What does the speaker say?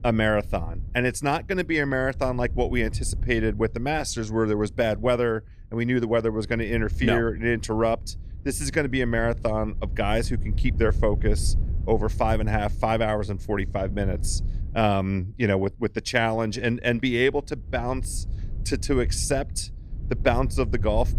a marathon, and it's not going to be a marathon like what we anticipated with the Masters, where there was bad weather and we knew the weather was going to interfere no. and interrupt. This is going to be a marathon of guys who can keep their focus. Over five and a half, five hours and forty-five minutes. um, You know, with with the challenge and and be able to bounce to to accept the bounce of the golf